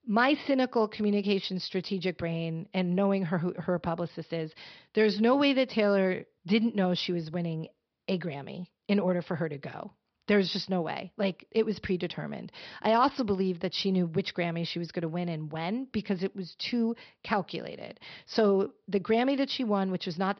my cynical communication strategic brain, and knowing her, her publicist is, there's no way that Taylor didn't know she was winning a Grammy in order for her to go. There's just no way. Like it was predetermined. I also believe that she knew which Grammy she was going to win and when because it was too calculated. So the Grammy that she won, which was not,